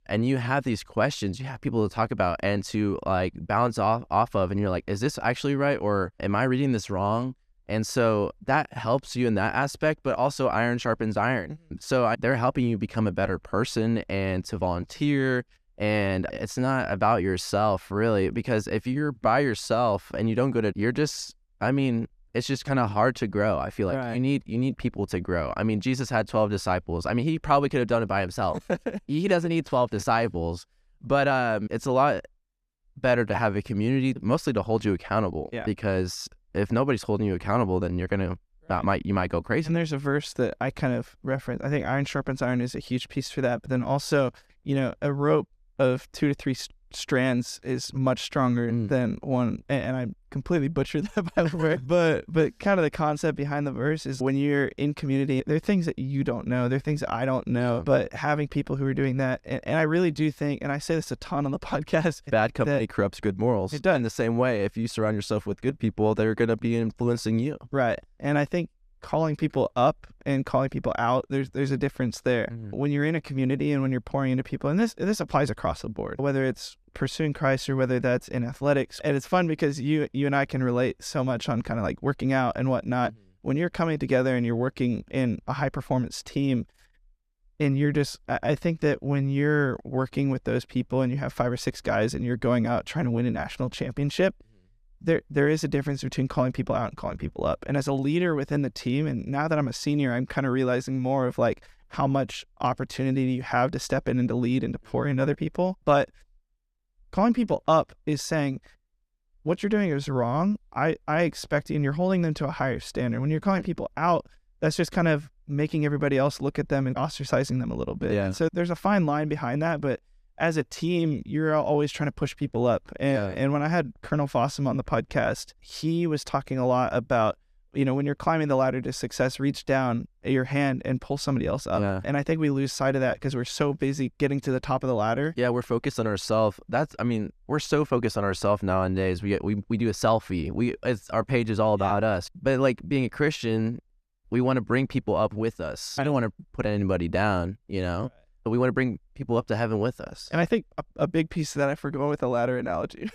and you have these questions, you have people to talk about and to like bounce off, off of and you're like is this actually right or am I reading this wrong? And so that helps you in that aspect, but also iron sharpens iron. Mm-hmm. So I, they're helping you become a better person and to volunteer and it's not about yourself really because if you're by yourself and you don't go to you're just I mean it's just kind of hard to grow, I feel like. Right. You need you need people to grow. I mean, Jesus had twelve disciples. I mean, he probably could have done it by himself. he doesn't need twelve disciples. But um it's a lot better to have a community mostly to hold you accountable. Yeah. Because if nobody's holding you accountable, then you're gonna that right. might you might go crazy. And there's a verse that I kind of reference. I think iron sharpens iron is a huge piece for that. But then also, you know, a rope of two to three st- Strands is much stronger mm. than one, and I completely butchered that by the way. but, but kind of the concept behind the verse is when you're in community, there are things that you don't know, there are things that I don't know. Okay. But having people who are doing that, and, and I really do think, and I say this a ton on the podcast bad company corrupts good morals, it does. In the same way, if you surround yourself with good people, they're going to be influencing you, right? And I think calling people up and calling people out there's there's a difference there mm-hmm. when you're in a community and when you're pouring into people and this this applies across the board whether it's pursuing Christ or whether that's in athletics and it's fun because you you and I can relate so much on kind of like working out and whatnot mm-hmm. when you're coming together and you're working in a high performance team and you're just I think that when you're working with those people and you have five or six guys and you're going out trying to win a national championship, there There is a difference between calling people out and calling people up. And as a leader within the team, and now that I'm a senior, I'm kind of realizing more of like how much opportunity you have to step in and to lead and to pour in other people. But calling people up is saying what you're doing is wrong. i I expect and you're holding them to a higher standard. When you're calling people out, that's just kind of making everybody else look at them and ostracizing them a little bit. yeah, so there's a fine line behind that. but, as a team, you're always trying to push people up, and, yeah. and when I had Colonel Fossum on the podcast, he was talking a lot about, you know, when you're climbing the ladder to success, reach down at your hand and pull somebody else up. Yeah. And I think we lose sight of that because we're so busy getting to the top of the ladder. Yeah, we're focused on ourselves. That's, I mean, we're so focused on ourselves nowadays. We we we do a selfie. We, it's, our page is all about yeah. us. But like being a Christian, we want to bring people up with us. Right. I don't want to put anybody down. You know. Right. But we want to bring people up to heaven with us, and I think a, a big piece of that I forgot with the ladder